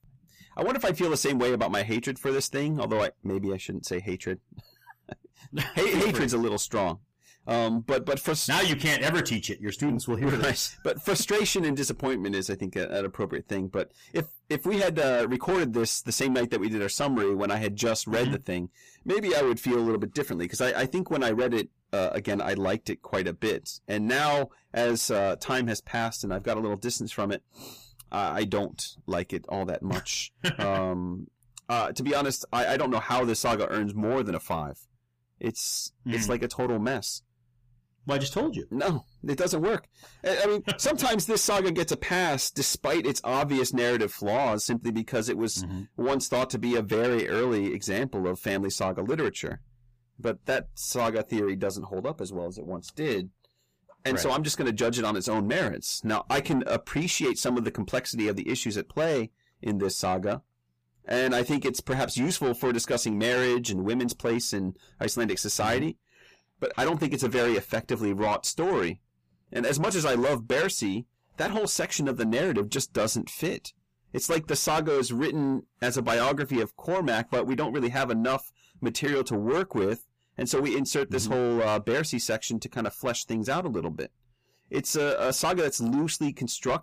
I wonder if I'd feel the same way about my hatred for this thing, although i maybe I shouldn't say hatred hatred's a little strong. Um, but but frust- now you can't ever teach it. Your students will hear this. but frustration and disappointment is, I think, an appropriate thing. But if if we had uh, recorded this the same night that we did our summary, when I had just read mm-hmm. the thing, maybe I would feel a little bit differently. Because I I think when I read it uh, again, I liked it quite a bit. And now as uh, time has passed and I've got a little distance from it, I don't like it all that much. um, uh, to be honest, I I don't know how this saga earns more than a five. It's mm. it's like a total mess. Well, I just told you. No, it doesn't work. I mean, sometimes this saga gets a pass despite its obvious narrative flaws simply because it was mm-hmm. once thought to be a very early example of family saga literature. But that saga theory doesn't hold up as well as it once did. And right. so I'm just going to judge it on its own merits. Now I can appreciate some of the complexity of the issues at play in this saga. And I think it's perhaps useful for discussing marriage and women's place in Icelandic society. Mm-hmm. But I don't think it's a very effectively wrought story. And as much as I love Bersi, that whole section of the narrative just doesn't fit. It's like the saga is written as a biography of Cormac, but we don't really have enough material to work with. And so we insert this mm-hmm. whole uh, Bersi section to kind of flesh things out a little bit. It's a, a saga that's loosely